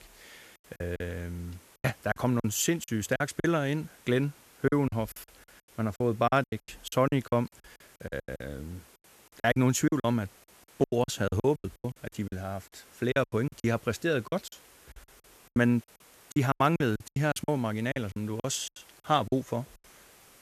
Ja, der er kommet nogle sindssygt stærke spillere ind. Glenn, Høvenhoff, man har fået Bardek, Sonny kom. Der er ikke nogen tvivl om, at Bo også havde håbet på, at de ville have haft flere point. De har præsteret godt, men de har manglet de her små marginaler, som du også har brug for.